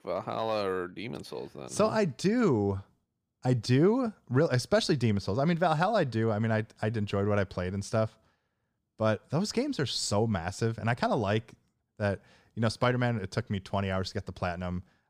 Valhalla or Demon Souls, then? So I do, I do especially Demon Souls. I mean, Valhalla, I do. I mean, I I enjoyed what I played and stuff, but those games are so massive, and I kind of like that you know spider-man it took me 20 hours to get the platinum